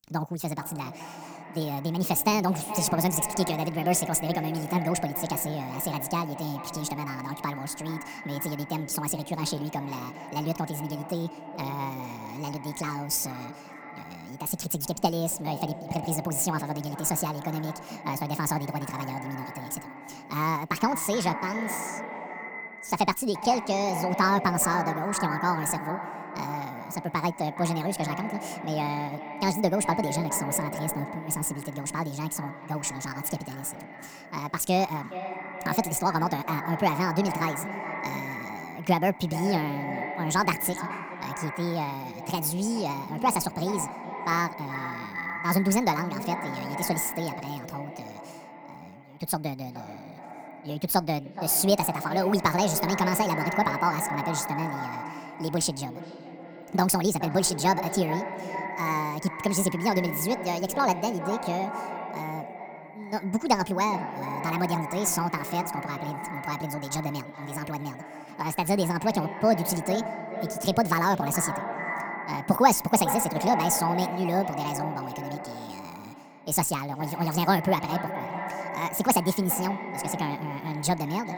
donc où il faisait partie de la... Des, euh, des manifestants. Donc, je n'ai pas besoin de vous expliquer que David Greber s'est considéré comme un militant de gauche politique assez, euh, assez radical. Il était impliqué justement dans, dans Occupy Wall Street. Mais il y a des thèmes qui sont assez récurrents chez lui, comme la, la lutte contre les inégalités, euh, la lutte des classes. Euh, euh, il est assez critique du capitalisme, il fait, des, il fait des prises de position en faveur d'égalité sociale et économique. Euh, c'est un défenseur des droits des travailleurs, des minorités, etc. Euh, par contre, c'est, je pense, ça fait partie des quelques auteurs-penseurs de gauche qui ont encore un cerveau. Euh, ça peut paraître pas généreux ce que je raconte, là, mais. Euh, quand je dis de gauche, je ne parle pas des gens là, qui sont centristes, un peu sensibilité de gauche. Je parle des gens qui sont gauche, genre anticapitalistes et tout. Euh, parce que euh, en fait, l'histoire remonte à un peu avant, en 2013. Euh, Gruber publie un, un genre d'article euh, qui a été euh, traduit euh, un peu à sa surprise. Par, euh, dans une douzaine de langues, en fait, et euh, il a été sollicité après, entre autres. Euh, euh, il y a eu toutes sortes de... de, de il y a eu toutes sortes de, de suites à cette affaire-là, où il parlait, justement, il commençait à élaborer de quoi par rapport à ce qu'on appelle, justement, les, euh, les bullshit jobs. Donc, son livre s'appelle Bullshit Job, A Theory, euh, qui, comme je disais, est publié en 2018. Il explore là-dedans l'idée que... Euh, non, beaucoup d'emplois euh, dans la modernité sont en fait ce qu'on pourrait appeler, on pourrait appeler nous autres des jobs de merde, donc des emplois de merde. Euh, c'est-à-dire des emplois qui n'ont pas d'utilité et qui ne créent pas de valeur pour la société. Euh, pourquoi, pourquoi ça existe, ces trucs-là? Ils ben, sont maintenus là pour des raisons bon, économiques et, euh, et sociales. On y, on y reviendra un peu après pourquoi. Euh, c'est quoi sa définition? de ce que c'est qu'un un, un job de merde